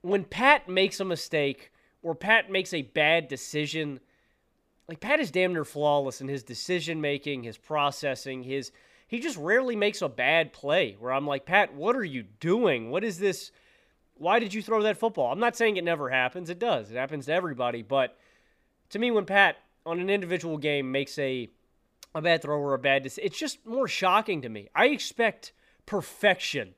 when pat makes a mistake or pat makes a bad decision like pat is damn near flawless in his decision making his processing his he just rarely makes a bad play where i'm like pat what are you doing what is this why did you throw that football i'm not saying it never happens it does it happens to everybody but to me, when Pat on an individual game makes a a bad throw or a bad decision, it's just more shocking to me. I expect perfection